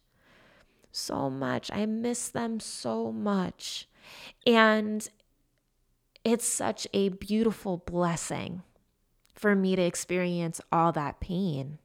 so much i miss them so much and it's such a beautiful blessing for me to experience all that pain